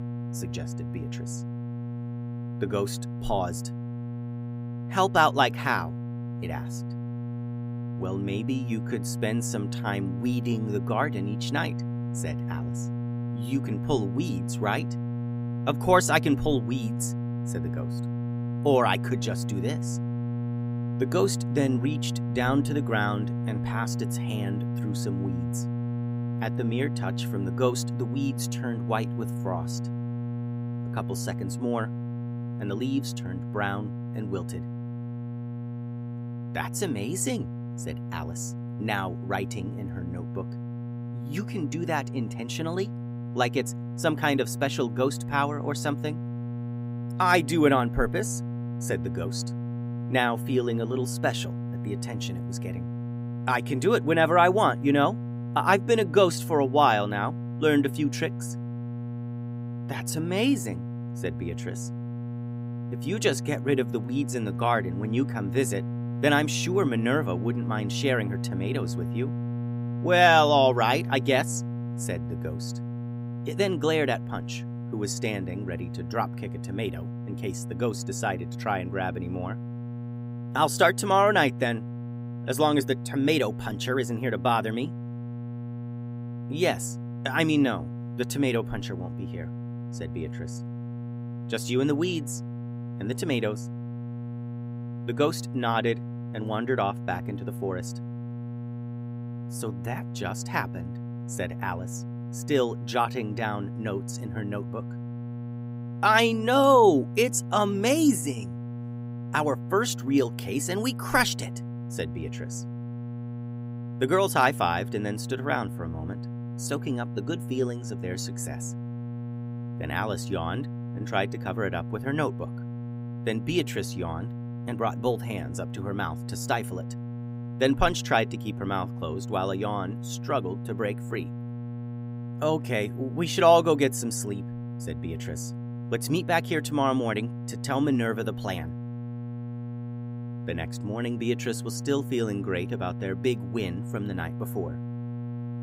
suggested Beatrice. The ghost paused. Help out like how? It asked. Well, maybe you could spend some time weeding the garden each night, said Alice. You can pull weeds, right? Of course, I can pull weeds, said the ghost. Or I could just do this. The ghost then reached down to the ground and passed its hand through some weeds. At the mere touch from the ghost, the weeds turned white with frost. A couple seconds more, and the leaves turned brown and wilted. That's amazing, said Alice, now writing in her notebook. You can do that intentionally, like it's some kind of special ghost power or something? I do it on purpose, said the ghost now feeling a little special at the attention it was getting i can do it whenever i want you know i've been a ghost for a while now learned a few tricks that's amazing said beatrice if you just get rid of the weeds in the garden when you come visit then i'm sure minerva wouldn't mind sharing her tomatoes with you well all right i guess said the ghost it then glared at punch who was standing ready to drop kick a tomato in case the ghost decided to try and grab any more I'll start tomorrow night, then, as long as the tomato puncher isn't here to bother me. Yes, I mean, no, the tomato puncher won't be here, said Beatrice. Just you and the weeds, and the tomatoes. The ghost nodded and wandered off back into the forest. So that just happened, said Alice, still jotting down notes in her notebook. I know! It's amazing! Our first real case, and we crushed it, said Beatrice. The girls high fived and then stood around for a moment, soaking up the good feelings of their success. Then Alice yawned and tried to cover it up with her notebook. Then Beatrice yawned and brought both hands up to her mouth to stifle it. Then Punch tried to keep her mouth closed while a yawn struggled to break free. Okay, we should all go get some sleep, said Beatrice. Let's meet back here tomorrow morning to tell Minerva the plan. The next morning, Beatrice was still feeling great about their big win from the night before.